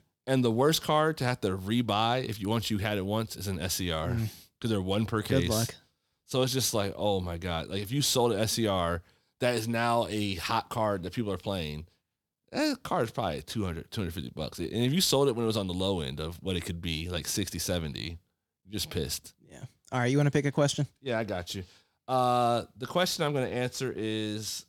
And the worst card to have to rebuy if you once you had it once is an SCR because mm-hmm. they're one per case. Good luck. So it's just like, oh my God. Like if you sold an SCR that is now a hot card that people are playing, that card is probably 200, 250 bucks. And if you sold it when it was on the low end of what it could be, like 60, 70, you're just pissed. Yeah. All right. You want to pick a question? Yeah, I got you. Uh The question I'm going to answer is.